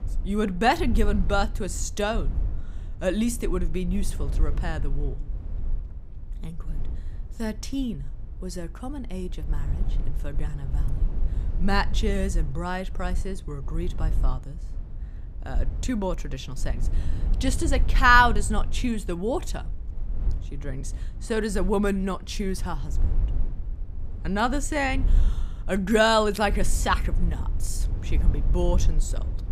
you had better given birth to a stone. At least it would have been useful to repair the wall. End quote. Thirteen was a common age of marriage in Fergana Valley. Matches and bride prices were agreed by fathers. Uh, two more traditional sayings Just as a cow does not choose the water she drinks, so does a woman not choose her husband. Another saying A girl is like a sack of nuts, she can be bought and sold.